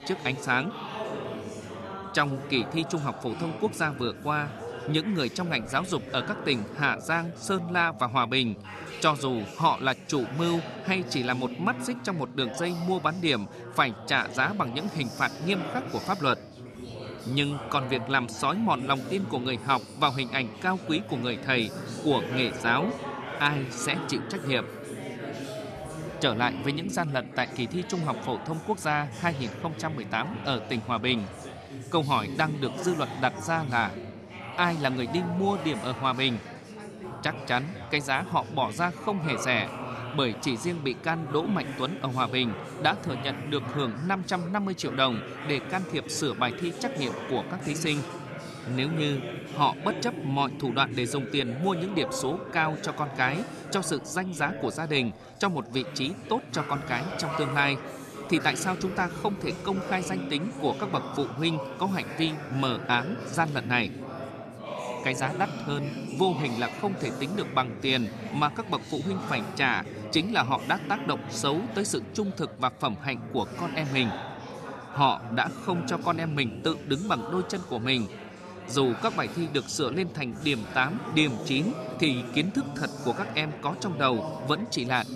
trước ánh sáng. Trong kỳ thi Trung học Phổ thông Quốc gia vừa qua, những người trong ngành giáo dục ở các tỉnh Hà Giang, Sơn La và Hòa Bình, cho dù họ là chủ mưu hay chỉ là một mắt xích trong một đường dây mua bán điểm, phải trả giá bằng những hình phạt nghiêm khắc của pháp luật nhưng còn việc làm sói mòn lòng tin của người học vào hình ảnh cao quý của người thầy của nghề giáo ai sẽ chịu trách nhiệm. Trở lại với những gian lận tại kỳ thi trung học phổ thông quốc gia 2018 ở tỉnh Hòa Bình. Câu hỏi đang được dư luận đặt ra là ai là người đi mua điểm ở Hòa Bình? Chắc chắn cái giá họ bỏ ra không hề rẻ bởi chỉ riêng bị can Đỗ Mạnh Tuấn ở Hòa Bình đã thừa nhận được hưởng 550 triệu đồng để can thiệp sửa bài thi trắc nghiệm của các thí sinh. Nếu như họ bất chấp mọi thủ đoạn để dùng tiền mua những điểm số cao cho con cái, cho sự danh giá của gia đình, cho một vị trí tốt cho con cái trong tương lai thì tại sao chúng ta không thể công khai danh tính của các bậc phụ huynh có hành vi mờ ám gian lận này? Cái giá đắt hơn vô hình là không thể tính được bằng tiền mà các bậc phụ huynh phải trả chính là họ đã tác động xấu tới sự trung thực và phẩm hạnh của con em mình. Họ đã không cho con em mình tự đứng bằng đôi chân của mình. Dù các bài thi được sửa lên thành điểm 8, điểm 9 thì kiến thức thật của các em có trong đầu vẫn chỉ là